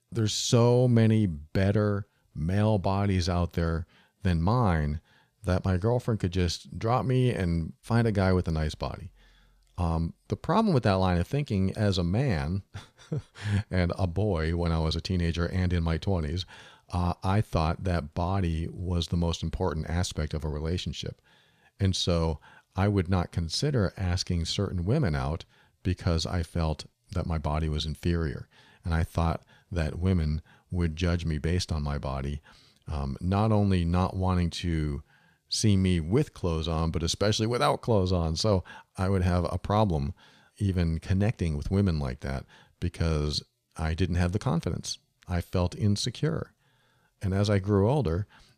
there's so many better male bodies out there than mine that my girlfriend could just drop me and find a guy with a nice body um, the problem with that line of thinking as a man and a boy when I was a teenager and in my 20s, uh, I thought that body was the most important aspect of a relationship. And so I would not consider asking certain women out because I felt that my body was inferior. And I thought that women would judge me based on my body, um, not only not wanting to. See me with clothes on, but especially without clothes on. So I would have a problem even connecting with women like that because I didn't have the confidence. I felt insecure. And as I grew older,